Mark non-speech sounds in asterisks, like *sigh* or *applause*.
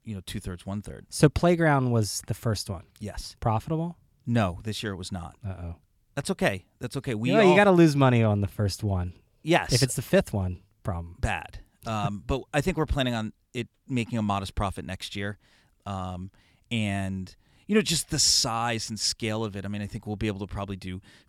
you know, two thirds, one third. So, Playground was the first one. Yes. Profitable? No. This year it was not. Uh oh. That's okay. That's okay. We yeah, you, know, all... you got to lose money on the first one. Yes, if it's the fifth one, problem bad. *laughs* um, but I think we're planning on it making a modest profit next year, um, and. You know, just the size and scale of it. I mean, I think we'll be able to probably do